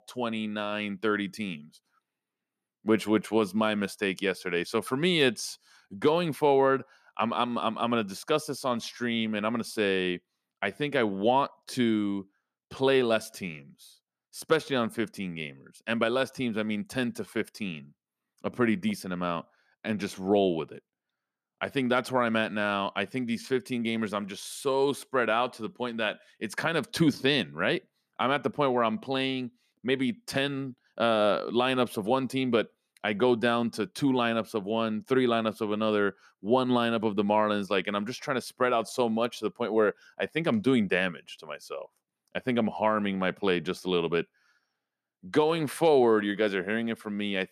29 30 teams which which was my mistake yesterday so for me it's going forward I'm I'm, I'm I'm gonna discuss this on stream and I'm gonna say I think I want to play less teams especially on 15 gamers and by less teams I mean 10 to 15 a pretty decent amount and just roll with it I think that's where I'm at now I think these 15 gamers I'm just so spread out to the point that it's kind of too thin right I'm at the point where I'm playing maybe 10 uh lineups of one team but i go down to two lineups of one three lineups of another one lineup of the marlins like and i'm just trying to spread out so much to the point where i think i'm doing damage to myself i think i'm harming my play just a little bit going forward you guys are hearing it from me i